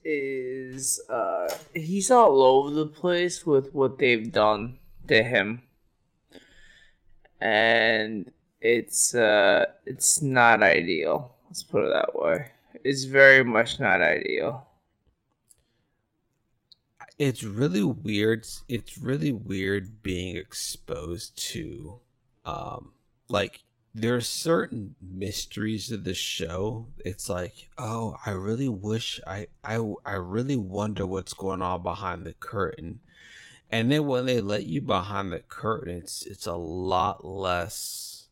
is uh he's all over the place with what they've done to him and it's uh, it's not ideal. Let's put it that way. It's very much not ideal. It's really weird. It's really weird being exposed to um, like there are certain mysteries of the show. It's like, oh, I really wish I, I, I really wonder what's going on behind the curtain. And then when they let you behind the curtain, it's, it's a lot less